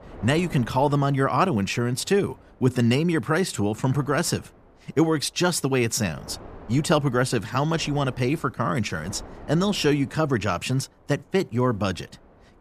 Now you can call them on your auto insurance too with the Name Your Price tool from Progressive. It works just the way it sounds. You tell Progressive how much you want to pay for car insurance, and they'll show you coverage options that fit your budget.